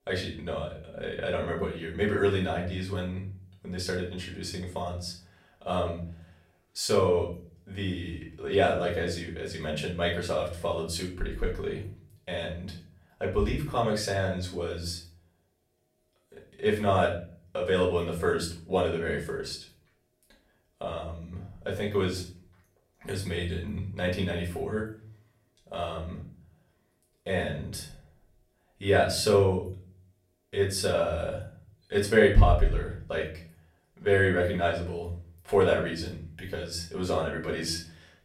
Actually no, I, I don't remember what year. Maybe early nineties when when they started introducing fonts. Um, so the yeah, like as you as you mentioned, Microsoft followed suit pretty quickly. And I believe Comic Sans was if not available in the first one of the very first. Um, I think it was it was made in nineteen ninety four. Um, and yeah, so it's uh it's very popular like very recognizable for that reason because it was on everybody's